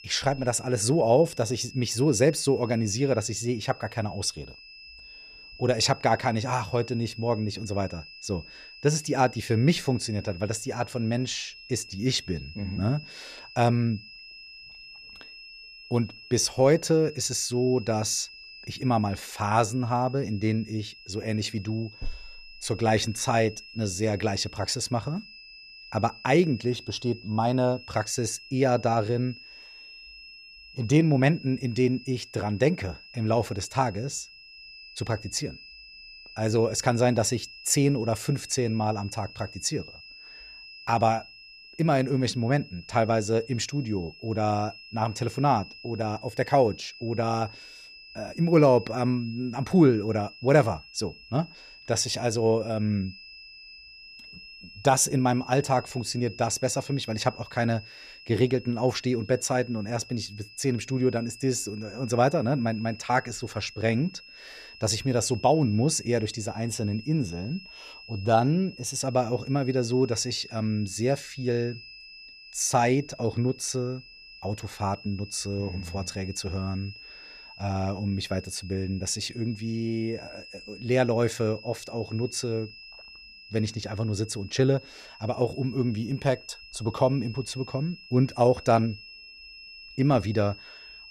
ich schreibe mir das alles so auf, dass ich mich so selbst so organisiere, dass ich sehe, ich habe gar keine Ausrede. Oder ich habe gar keine, ach, heute nicht, morgen nicht und so weiter. So. Das ist die Art, die für mich funktioniert hat, weil das die Art von Mensch ist, die ich bin. Mhm. Ne? Ähm, und bis heute ist es so, dass ich immer mal Phasen habe, in denen ich so ähnlich wie du zur gleichen Zeit eine sehr gleiche Praxis mache. Aber eigentlich besteht meine Praxis eher darin, in den Momenten, in denen ich dran denke, im Laufe des Tages zu praktizieren. Also es kann sein, dass ich zehn oder fünfzehn Mal am Tag praktiziere. Aber Immer in irgendwelchen Momenten, teilweise im Studio oder nach dem Telefonat oder auf der Couch oder äh, im Urlaub, ähm, am Pool oder whatever. So, ne? Dass ich also. das in meinem Alltag funktioniert, das besser für mich, weil ich habe auch keine geregelten Aufsteh- und Bettzeiten und erst bin ich bis 10 im Studio, dann ist das und, und so weiter. Ne? Mein, mein Tag ist so versprengt, dass ich mir das so bauen muss, eher durch diese einzelnen Inseln. Und dann ist es aber auch immer wieder so, dass ich ähm, sehr viel Zeit auch nutze, Autofahrten nutze, um mhm. Vorträge zu hören, äh, um mich weiterzubilden, dass ich irgendwie äh, Leerläufe oft auch nutze wenn ich nicht einfach nur sitze und chille, aber auch um irgendwie Impact zu bekommen, Input zu bekommen und auch dann immer wieder